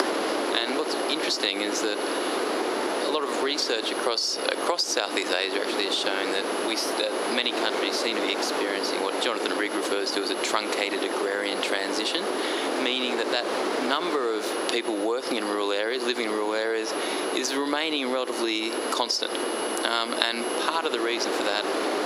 And what's interesting is that a lot of research across, across Southeast Asia actually has shown that we, that many countries seem to be experiencing what Jonathan Rigg refers to as a truncated agrarian transition, meaning that that number of people working in rural areas, living in rural areas, is remaining relatively constant. Um, and part of the reason for that